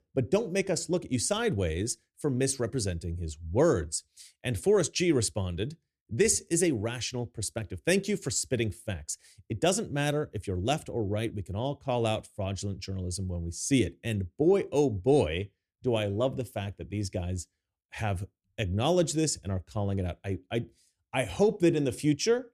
but don't make us look at you sideways for misrepresenting his words. And Forrest G. responded, this is a rational perspective thank you for spitting facts it doesn't matter if you're left or right we can all call out fraudulent journalism when we see it and boy oh boy do i love the fact that these guys have acknowledged this and are calling it out i i, I hope that in the future